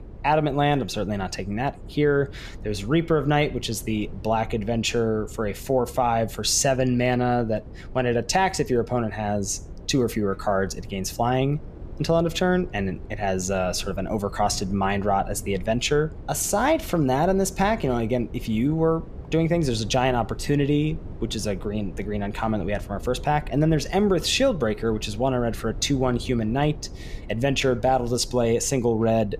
Adamant Land. I'm certainly not taking that here. There's Reaper of Night, which is the Black Adventure for a four, five, for seven mana. That when it attacks, if your opponent has two or fewer cards, it gains flying. Until end of turn, and it has uh, sort of an overcrosted mind rot as the adventure. Aside from that, in this pack, you know, again, if you were Doing things, there's a giant opportunity, which is a green, the green uncommon that we had from our first pack, and then there's Emberth Shieldbreaker, which is one I read for a two-one human knight, adventure battle display, a single red,